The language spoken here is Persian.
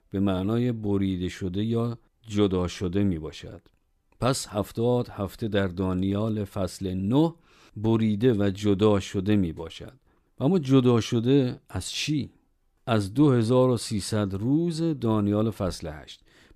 به معنای بریده شده یا جدا شده می باشد. پس هفتاد هفته در دانیال فصل نه بریده و جدا شده می باشد. اما جدا شده از چی؟ از 2300 روز دانیال فصل 8